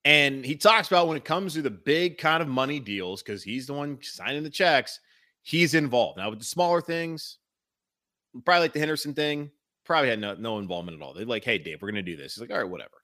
And he talks about when it comes to the big kind of money deals, because he's the one signing the checks, he's involved. Now, with the smaller things, probably like the Henderson thing, probably had no, no involvement at all. They're like, hey, Dave, we're going to do this. He's like, all right, whatever.